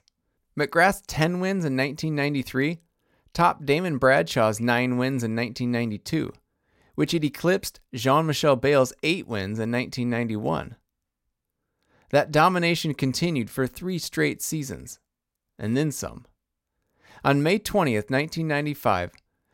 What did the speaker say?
McGrath's 10 wins in 1993 topped Damon Bradshaw's 9 wins in 1992, which had eclipsed Jean Michel Bale's 8 wins in 1991. That domination continued for three straight seasons, and then some. On may twentieth, nineteen ninety